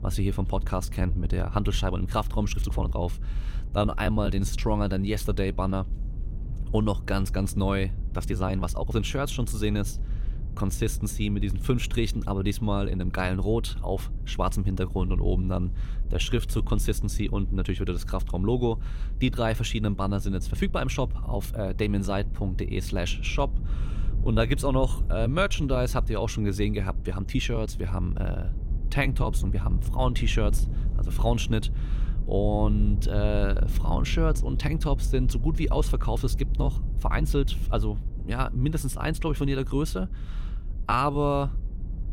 was ihr hier vom Podcast kennt mit der Handelscheibe und dem Kraftraum-Schriftzug vorne drauf. Dann einmal den stronger than yesterday banner Und noch ganz, ganz neu das Design, was auch auf den Shirts schon zu sehen ist. Consistency mit diesen fünf Strichen, aber diesmal in einem geilen Rot auf schwarzem Hintergrund und oben dann der Schriftzug Consistency und natürlich wieder das Kraftraum-Logo. Die drei verschiedenen Banner sind jetzt verfügbar im Shop auf äh, dameinside.de slash shop und da gibt es auch noch äh, Merchandise, habt ihr auch schon gesehen gehabt. Wir haben T-Shirts, wir haben äh, Tanktops und wir haben frauen t shirts also Frauenschnitt und äh, Frauenshirts und Tanktops sind so gut wie ausverkauft. Es gibt noch Vereinzelt, also ja, mindestens eins, glaube ich, von jeder Größe. Aber